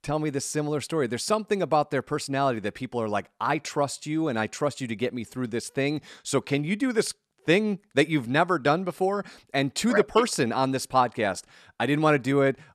tell me this similar story. There's something about their personality that people are like, I trust you and I trust you to get me through this thing. So, can you do this thing that you've never done before? And to right. the person on this podcast, I didn't want to do it.